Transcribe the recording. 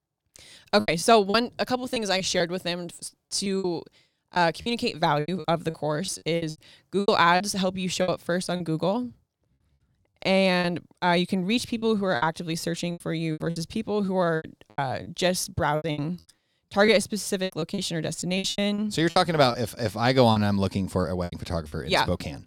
Okay, so one, a couple of things I shared with them to uh, communicate value of the course is Google Ads help you show up first on Google, and uh, you can reach people who are actively searching for you versus people who are uh, just browsing. Target a specific location or destination. So you're talking about if if I go on, I'm looking for a wedding photographer in yeah, Spokane,